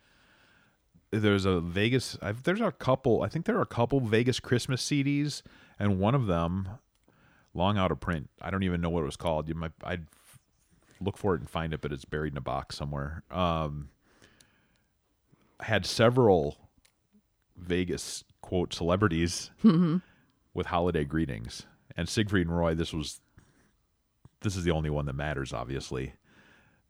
there's a Vegas. I've, there's a couple. I think there are a couple Vegas Christmas CDs, and one of them, long out of print. I don't even know what it was called. You might I'd look for it and find it, but it's buried in a box somewhere. Um, had several Vegas quote celebrities mm-hmm. with holiday greetings, and Siegfried and Roy. This was. This is the only one that matters, obviously.